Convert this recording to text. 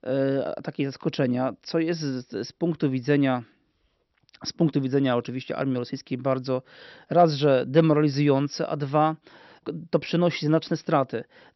takie zaskoczenia, co jest z, z punktu widzenia, z punktu widzenia oczywiście Armii Rosyjskiej, bardzo, raz, że demoralizujące, a dwa, to przynosi znaczne straty.